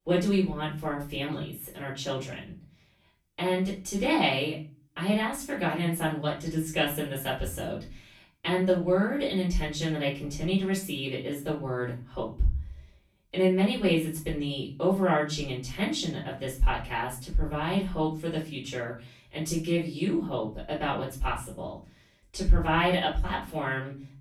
What do we want for our families and our children? And today, I had asked for guidance on what to discuss in this episode. And the word and intention that I continue to receive is the word hope. And in many ways, it's been the overarching intention of this podcast to provide hope for the future and to give you hope about what's possible, to provide a platform